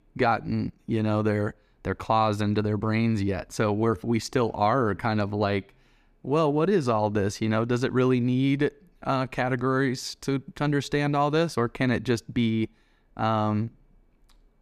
gotten you know their their claws into their brains yet so we're we still are kind of like well, what is all this? You know, does it really need uh, categories to, to understand all this, or can it just be, um,